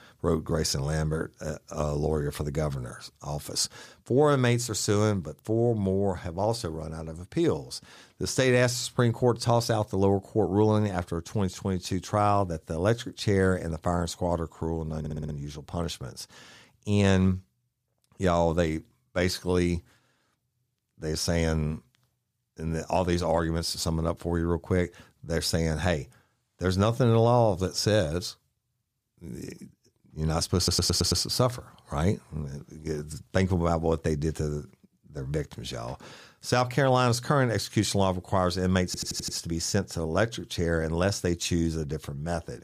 wrote Grayson Lambert, a lawyer for the governor's office. Four inmates are suing, but four more have also run out of appeals. The state asked the Supreme Court to toss out the lower court ruling after a 2022 trial that the electric chair and the firing squad are cruel and unusual punishments. And, y'all, you know, they basically, they're saying, and the, all these arguments, to sum it up for you real quick, they're saying, hey, there's nothing in the law that says – you're not supposed to suffer, right? Thankful about what they did to the, their victims, y'all. South Carolina's current execution law requires inmates to be sent to the electric chair unless they choose a different method.